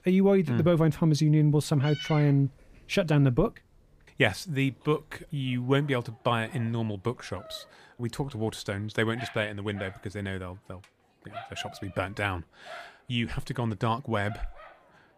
Are you worried mm. that the bovine farmers' union will somehow try and shut down the book? Yes, the book. You won't be able to buy it in normal bookshops. We talked to Waterstones; they won't display it in the window because they know they'll, they'll you know, their shops will be burnt down. You have to go on the dark web.